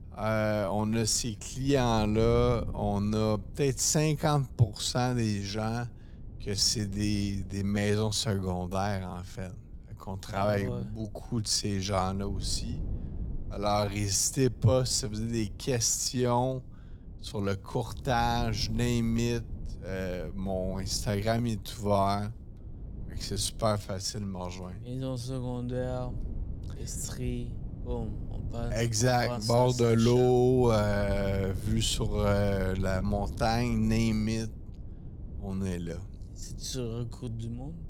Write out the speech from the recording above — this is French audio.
on a ces clients-là. On a peut-être 50 des gens que c'est des, des maisons secondaires en fait, fait On travaille ah ouais. beaucoup de ces gens là aussi alors n'hésitez pas si vous avez des questions sur le courtage Nimit euh, mon Instagram est ouvert fait que c'est super facile de me rejoindre maisons secondaires estrie boum on passe exact on passe bord de l'eau euh, vue sur euh, la montagne Nimit on est là est-ce si que tu recrutes du monde